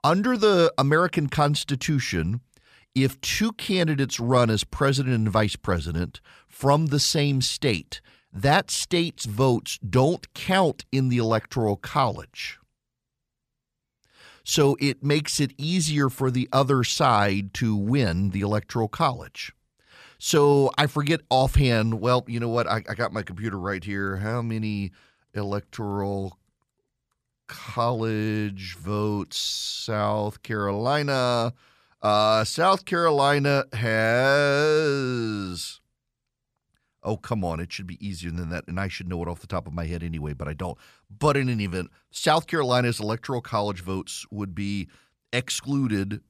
Under the American Constitution, if two candidates run as president and vice president from the same state, that state's votes don't count in the electoral college so it makes it easier for the other side to win the electoral college so i forget offhand well you know what i, I got my computer right here how many electoral college votes south carolina uh, south carolina has oh come on it should be easier than that and i should know it off the top of my head anyway but i don't but in any event south carolina's electoral college votes would be excluded